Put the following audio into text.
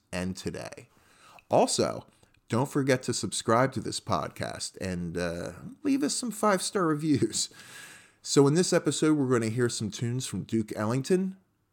and today. Also, don't forget to subscribe to this podcast and uh, leave us some five star reviews. So, in this episode, we're going to hear some tunes from Duke Ellington,